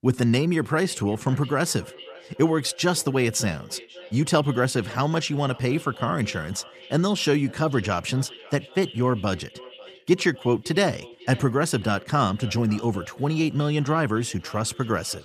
with the Name Your Price tool from Progressive. It works just the way it sounds. You tell Progressive how much you want to pay for car insurance, and they'll show you coverage options that fit your budget. Get your quote today at progressive.com to join the over 28 million drivers who trust